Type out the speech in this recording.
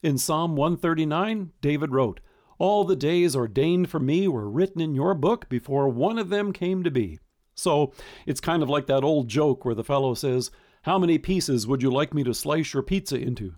In Psalm 139, David wrote, All the days ordained for me were written in your book before one of them came to be. So, it's kind of like that old joke where the fellow says, How many pieces would you like me to slice your pizza into?